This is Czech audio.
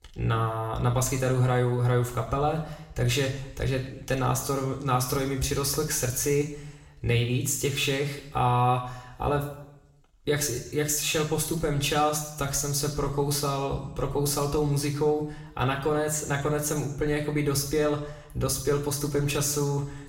Na, na baskytaru hraju, hraju v kapele, takže, takže ten nástroj, nástroj mi přirostl k srdci nejvíc těch všech, a, ale jak, jak, šel postupem čas, tak jsem se prokousal, prokousal tou muzikou a nakonec, nakonec jsem úplně by dospěl, dospěl postupem času